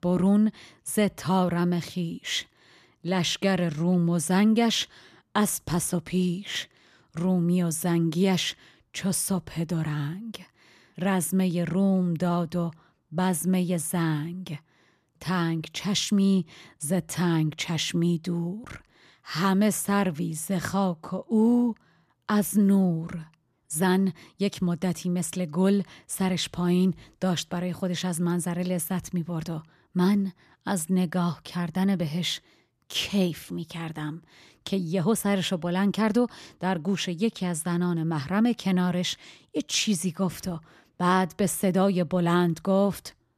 برون ز تارم خیش لشگر روم و زنگش از پس و پیش رومی و زنگیش چو صبح درنگ رزمه روم داد و بزمه زنگ تنگ چشمی ز تنگ چشمی دور همه سروی ز خاک و او از نور زن یک مدتی مثل گل سرش پایین داشت برای خودش از منظره لذت می برد و من از نگاه کردن بهش کیف می کردم. که یهو یه سرش بلند کرد و در گوش یکی از زنان محرم کنارش یه چیزی گفت و بعد به صدای بلند گفت